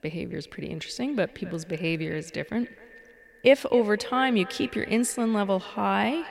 behavior is pretty interesting, but people's behavior is different. If over time you keep your insulin level high,